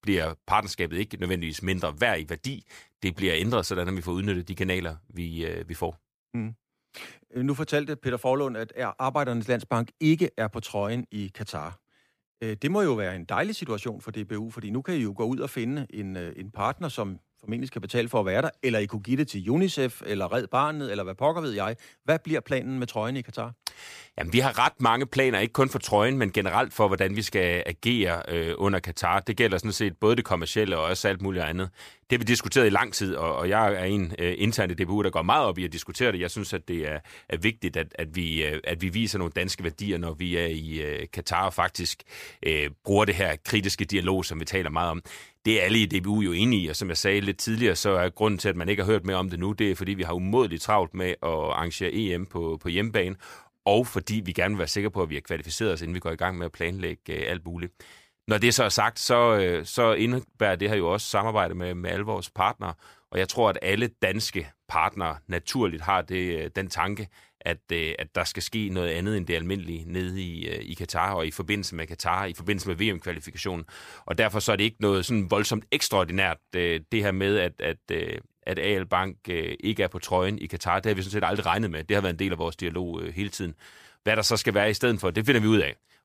bliver partnerskabet ikke nødvendigvis mindre værd i værdi. Det bliver ændret, så vi får udnyttet de kanaler, vi får. Mm. Nu fortalte Peter Forlund, at Arbejdernes Landsbank ikke er på trøjen i Katar. Det må jo være en dejlig situation for DBU, fordi nu kan I jo gå ud og finde en, en partner, som formentlig skal betale for at være der, eller I kunne give det til UNICEF, eller Red Barnet, eller hvad pokker ved jeg. Hvad bliver planen med trøjen i Katar? Jamen, vi har ret mange planer, ikke kun for trøjen, men generelt for, hvordan vi skal agere øh, under Katar. Det gælder sådan set både det kommercielle og også alt muligt andet. Det har vi diskuteret i lang tid, og, og jeg er en øh, internt i DBU, der går meget op i at diskutere det. Jeg synes, at det er, er vigtigt, at, at, vi, øh, at vi viser nogle danske værdier, når vi er i øh, Katar og faktisk øh, bruger det her kritiske dialog, som vi taler meget om. Det er alle i DBU jo enige i, og som jeg sagde lidt tidligere, så er grunden til, at man ikke har hørt mere om det nu, det er, fordi vi har umådeligt travlt med at arrangere EM på, på hjemmebane og fordi vi gerne vil være sikre på, at vi har kvalificeret os, inden vi går i gang med at planlægge uh, alt muligt. Når det er så er sagt, så, uh, så indebærer det her jo også samarbejde med, med alle vores partnere, og jeg tror, at alle danske partnere naturligt har det, uh, den tanke, at, uh, at der skal ske noget andet end det almindelige nede i, uh, i Katar, og i forbindelse med Katar, i forbindelse med VM-kvalifikationen. Og derfor så er det ikke noget sådan voldsomt ekstraordinært, uh, det her med, at. at uh, at AL Bank ikke er på trøjen i Katar. Det har vi sådan set aldrig regnet med. Det har været en del af vores dialog hele tiden. Hvad der så skal være i stedet for, det finder vi ud af.